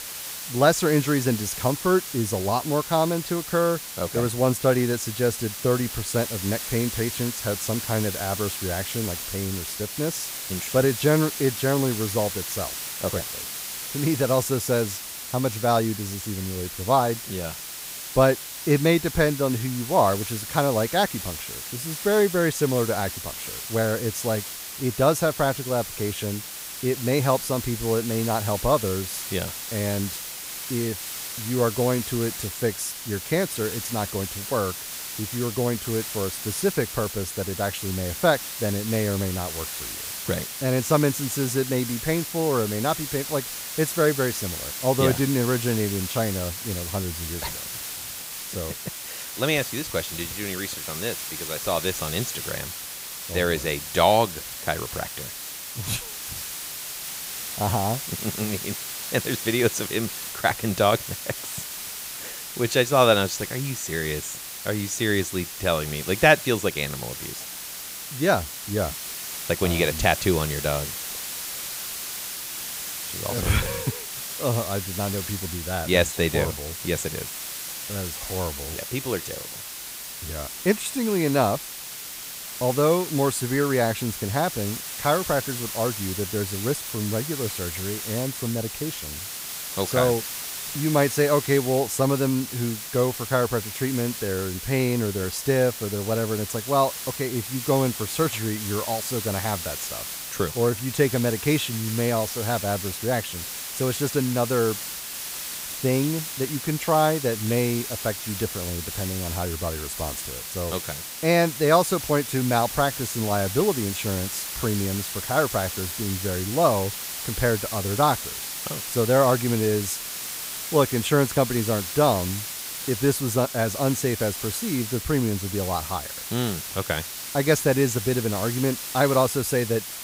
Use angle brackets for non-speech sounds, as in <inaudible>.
lesser injuries and discomfort is a lot more common to occur. Okay. There was one study that suggested 30% of neck pain patients had some kind of adverse reaction like pain or stiffness, Interesting. but it generally it generally resolved itself okay. quickly. To me that also says how much value does this even really provide? Yeah. But it may depend on who you are, which is kind of like acupuncture. This is very very similar to acupuncture where it's like it does have practical application. It may help some people, it may not help others. Yeah. And if you are going to it to fix your cancer it's not going to work if you are going to it for a specific purpose that it actually may affect then it may or may not work for you right and in some instances it may be painful or it may not be painful like it's very very similar although yeah. it didn't originate in china you know hundreds of years ago so <laughs> let me ask you this question did you do any research on this because i saw this on instagram oh, there boy. is a dog chiropractor <laughs> uh-huh <laughs> and there's videos of him cracking dog necks which i saw that and i was just like are you serious are you seriously telling me like that feels like animal abuse yeah yeah like when um, you get a tattoo on your dog which is also uh, uh, i did not know people do that yes That's they horrible. do yes it is that is horrible yeah people are terrible yeah interestingly enough Although more severe reactions can happen, chiropractors would argue that there's a risk from regular surgery and from medication. Okay. So you might say, okay, well, some of them who go for chiropractic treatment, they're in pain or they're stiff or they're whatever. And it's like, well, okay, if you go in for surgery, you're also gonna have that stuff. True. Or if you take a medication, you may also have adverse reaction. So it's just another Thing that you can try that may affect you differently depending on how your body responds to it. So, okay. And they also point to malpractice and liability insurance premiums for chiropractors being very low compared to other doctors. Oh. So, their argument is look, insurance companies aren't dumb. If this was a, as unsafe as perceived, the premiums would be a lot higher. Mm, okay. I guess that is a bit of an argument. I would also say that